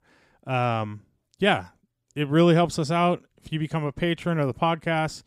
Um, yeah. It really helps us out if you become a patron of the podcast,